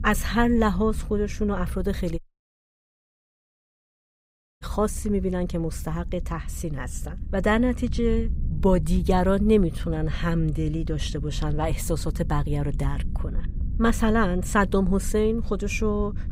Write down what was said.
از هر لحاظ خودشون و افراد خیلی خاصی میبینن که مستحق تحسین هستن و در نتیجه با دیگران نمیتونن همدلی داشته باشن و احساسات بقیه رو درک کنن. مثلا صدام حسین خودش رو